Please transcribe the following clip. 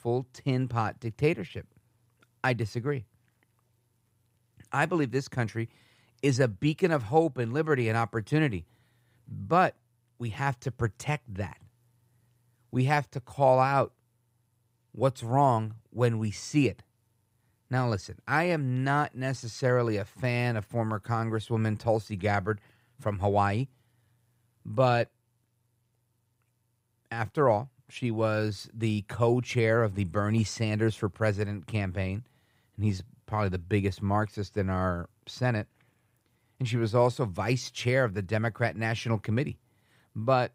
tin pot dictatorship. I disagree. I believe this country is a beacon of hope and liberty and opportunity, but we have to protect that. We have to call out what's wrong when we see it. Now, listen, I am not necessarily a fan of former Congresswoman Tulsi Gabbard. From Hawaii. But after all, she was the co chair of the Bernie Sanders for president campaign. And he's probably the biggest Marxist in our Senate. And she was also vice chair of the Democrat National Committee. But